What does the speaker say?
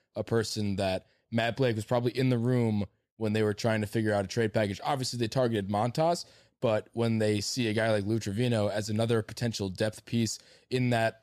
a person that Matt Blake was probably in the room when they were trying to figure out a trade package. Obviously, they targeted Montas, but when they see a guy like Lou Trevino as another potential depth piece in that